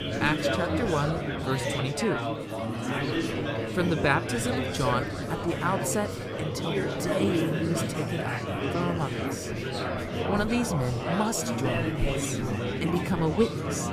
Acts chapter 1 verse 22. From the baptism of John at the outset until the day when he was taken up from among us one of these men must join with us and become a witness